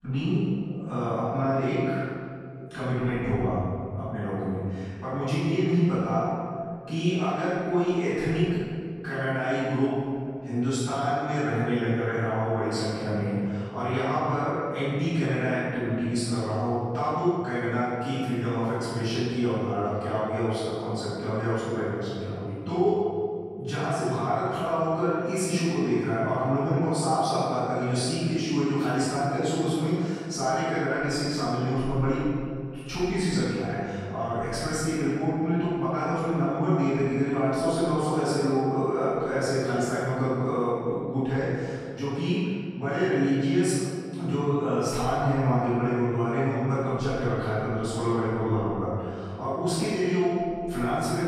आ, uh, अपना एक commitment होगा अपने लोगों के लिए पर मुझे ये नहीं पता कि अगर कोई एथनिक कनाडाई ग्रुप हिंदुस्तान में रहने लग रह रहा हो बड़ी संख्या में और यहाँ पर एंटी कनाडा एक्टिविटीज़ कर रहा हो तब कनाडा की फ्रीडम ऑफ एक्सप्रेशन की अवधारणा क्या हो गया उसका कॉन्सेप्ट क्या हो गया उसकी परिभाषा क्या होगी तो जहाँ से भारत खड़ा होकर इस इशू को देख रहा है और हम लोगों ने बहुत साफ साफ कहा था कि जो सिख इशू है जो खालिस्तान का इशू है उसमें सारे कनाडा के सिख शामिल नहीं उसमें बड़ी छोटी सी संख्या है और एक्सप्रेस की एक रिपोर्ट ने तो बकायदा उसमें नंबर दिए थे कि करीब 800 से 900 ऐसे लोग ऐसे खालिस्तानियों का गुट है जो कि बड़े रिलीजियस जो स्थान हैं वहाँ के बड़े गुरुद्वारे हैं उन पर कब्जा कर रखा है पंद्रह सोलह बड़े गुरुद्वारों पर और उसके जरिए वो फैनानस